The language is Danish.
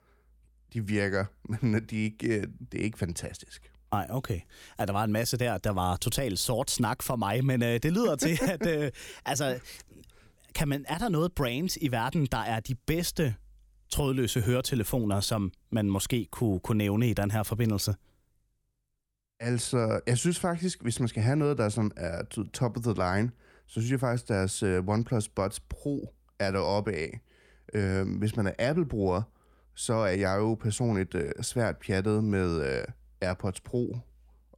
de virker, men de ikke, det er ikke fantastisk. Nej, okay. der var en masse der, der var totalt sort snak for mig, men det lyder til, at altså, kan man er der noget brands i verden, der er de bedste trådløse høretelefoner, som man måske kunne kunne nævne i den her forbindelse? Altså, jeg synes faktisk, hvis man skal have noget der er, som er top of the line. Så synes jeg faktisk, at deres uh, OnePlus Buds Pro er deroppe af. Uh, hvis man er Apple-bruger, så er jeg jo personligt uh, svært pjattet med uh, AirPods Pro.